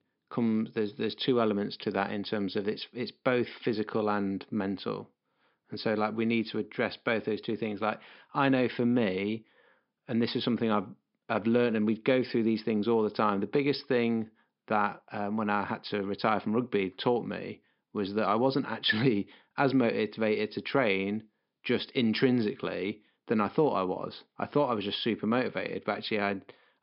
come there's there's two elements to that in terms of it's it's both physical and mental and so like we need to address both those two things like i know for me and this is something i've i've learned and we go through these things all the time the biggest thing that um, when i had to retire from rugby taught me was that i wasn't actually as motivated to train just intrinsically than i thought i was i thought i was just super motivated but actually i